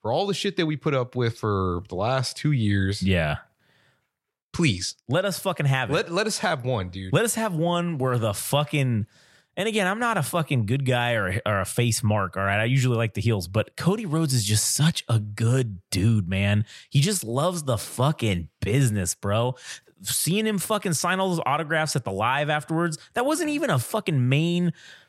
for all the shit that we put up with for the last two years. Yeah. Please. Let us fucking have it. Let, let us have one, dude. Let us have one where the fucking and again, I'm not a fucking good guy or, or a face mark. All right. I usually like the heels, but Cody Rhodes is just such a good dude, man. He just loves the fucking business, bro. Seeing him fucking sign all those autographs at the live afterwards, that wasn't even a fucking main